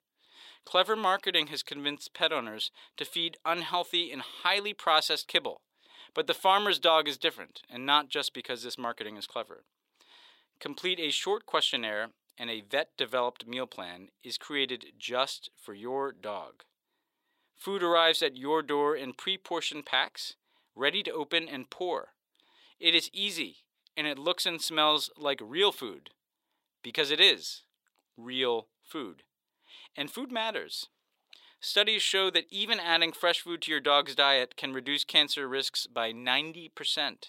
Clever marketing has convinced pet owners to feed unhealthy and highly processed kibble. But the farmer's dog is different, and not just because this marketing is clever. Complete a short questionnaire, and a vet developed meal plan is created just for your dog. Food arrives at your door in pre portioned packs ready to open and pour it is easy and it looks and smells like real food because it is real food and food matters studies show that even adding fresh food to your dog's diet can reduce cancer risks by 90 percent